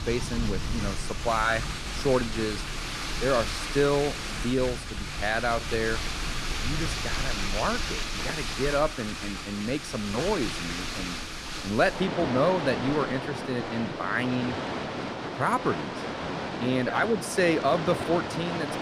facing with you know supply shortages. There are still deals to be had out there. You just gotta market. You gotta get up and, and and make some noise and and and let people know that you are interested in buying properties. And yeah. I would say of the fourteen that's